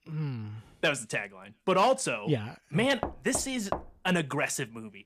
mm. that was the tagline but also yeah. man this is an aggressive movie